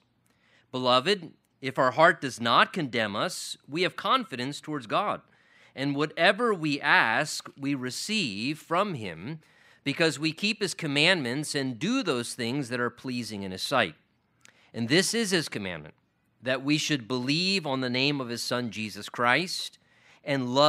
beloved if our heart does not condemn us we have confidence towards God and whatever we ask we receive from him because we keep his commandments and do those things that are pleasing in his sight. And this is his commandment that we should believe on the name of his Son Jesus Christ and